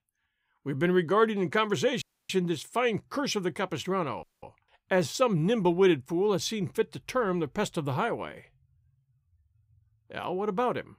We've been regarding in conversation this fine curse of the Capistrano, as some nimble witted fool has seen fit to term the pest of the highway. Well, what about him?